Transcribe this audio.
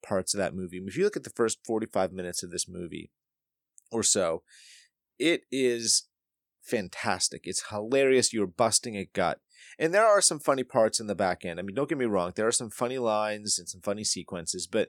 parts of that movie. If you look at the first 45 minutes of this movie or so, it is fantastic. It's hilarious. You're busting a gut. And there are some funny parts in the back end. I mean, don't get me wrong, there are some funny lines and some funny sequences, but